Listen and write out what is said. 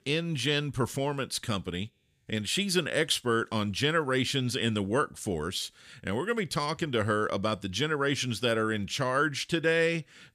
Engen Performance Company. And she's an expert on generations in the workforce. And we're going to be talking to her about the generations that are in charge today,